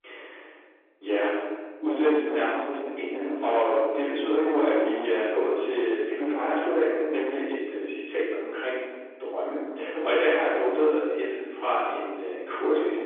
Ja. Udsendelsen nærmer sig sin ende, ja. og det betyder jo, at vi er nået til det, vi plejer at slutte af med, nemlig et uh, citat omkring drømme. Mm-hmm. Og i dag har jeg fundet et fra en uh, kurdisk,